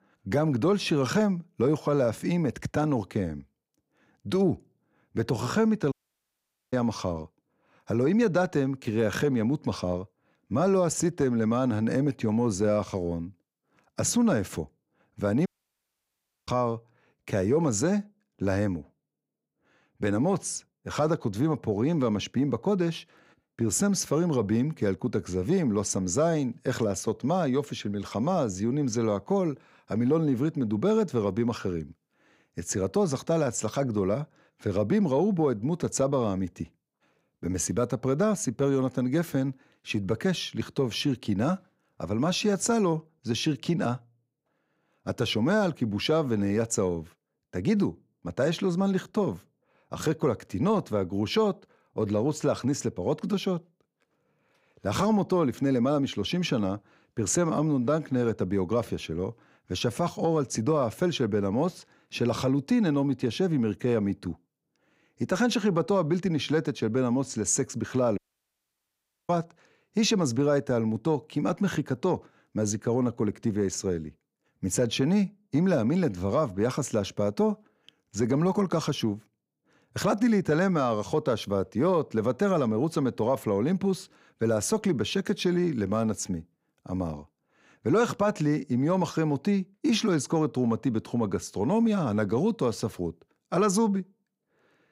גם גדול שירכם לא יוכל להפעים את קטן עורקיהם. דעו, בתוככם מתהלכים מתי המחר. הלוא אם ידעתם כי רעיכם ימות מחר, מה לא עשיתם למען הנאם את יומו זה האחרון? עשו נא אפוא, והנימו מחר, כי היום הזה, להם הוא. בן אמוץ, אחד הכותבים הפוריים והמשפיעים בקודש, פרסם ספרים רבים כהלקוט הכזבים, לא שם זין, איך לעשות מה, יופי של מלחמה, זיונים זה לא הכל, המילון לעברית מדוברת ורבים אחרים. יצירתו זכתה להצלחה גדולה, ורבים ראו בו את דמות הצבר האמיתי. במסיבת הפרידה סיפר יונתן גפן שהתבקש לכתוב שיר קינה, אבל מה שיצא לו זה שיר קנאה. אתה שומע על כיבושיו ונהיה צהוב. תגידו, מתי יש לו זמן לכתוב? אחרי כל הקטינות והגרושות, עוד לרוץ להכניס לפרות קדושות? לאחר מותו, לפני למעלה משלושים שנה, פרסם אמנון דנקנר את הביוגרפיה שלו, ושפך אור על צידו האפל של בן עמוס, שלחלוטין אינו מתיישב עם ערכי המיטו. ייתכן שחיבתו הבלתי נשלטת של בן עמוס לסקס בכלל בפרט, היא שמסבירה את תעלמותו, כמעט מחיקתו, מהזיכרון הקולקטיבי הישראלי. מצד שני, אם להאמין לדבריו ביחס להשפעתו, זה גם לא כל כך חשוב החלטתי להתעלם מהערכות ההשוואתיות, לוותר על המרוץ המטורף לאולימפוס ולעסוק לי בשקט שלי למען עצמי, אמר. ולא אכפת לי אם יום אחרי מותי איש לא יזכור את תרומתי בתחום הגסטרונומיה, הנגרות או הספרות, על הזובי.